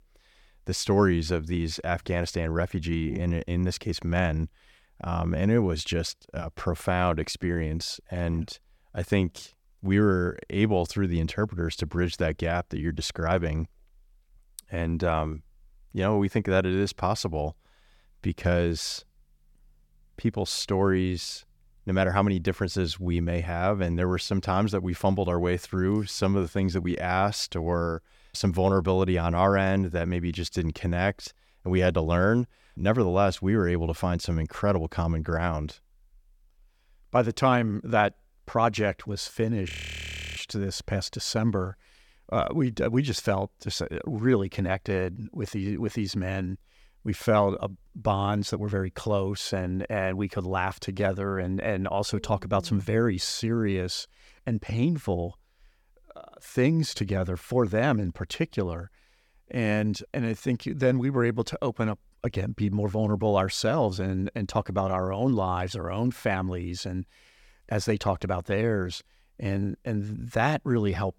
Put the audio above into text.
the stories of these Afghanistan refugee, in this case, men. Um, and it was just a profound experience. And I think we were able through the interpreters to bridge that gap that you're describing. And, um, you know, we think that it is possible because people's stories, no matter how many differences we may have, and there were some times that we fumbled our way through some of the things that we asked or some vulnerability on our end that maybe just didn't connect and we had to learn. Nevertheless, we were able to find some incredible common ground. By the time that Project was finished this past December. Uh, we we just felt just really connected with the, with these men. We felt uh, bonds that were very close, and and we could laugh together, and and also talk about some very serious and painful uh, things together for them in particular. And and I think then we were able to open up again, be more vulnerable ourselves, and and talk about our own lives, our own families, and. As they talked about theirs, and, and that really